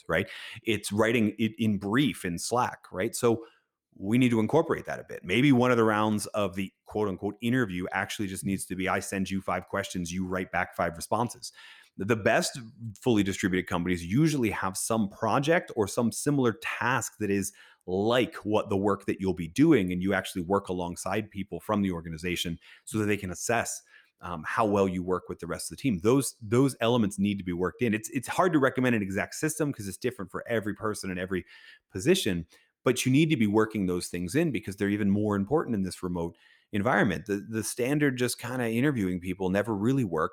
right? It's writing it in brief in Slack, right? So we need to incorporate that a bit. Maybe one of the rounds of the quote unquote interview actually just needs to be I send you five questions, you write back five responses. The best fully distributed companies usually have some project or some similar task that is. Like what the work that you'll be doing, and you actually work alongside people from the organization so that they can assess um, how well you work with the rest of the team. Those, those elements need to be worked in. It's it's hard to recommend an exact system because it's different for every person in every position, but you need to be working those things in because they're even more important in this remote environment. The the standard just kind of interviewing people never really